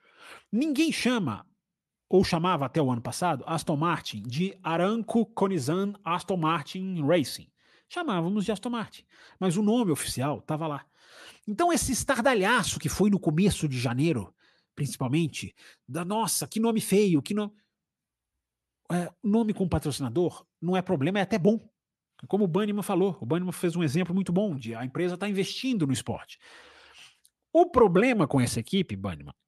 Ninguém chama ou chamava até o ano passado, Aston Martin de Aranco Conizan Aston Martin Racing. Chamávamos de Aston Martin, mas o nome oficial estava lá. Então, esse estardalhaço que foi no começo de janeiro, principalmente, da nossa, que nome feio! O no... é, nome com patrocinador não é problema, é até bom. É como o Banima falou, o Banima fez um exemplo muito bom de a empresa estar tá investindo no esporte. O problema com essa equipe, Banima,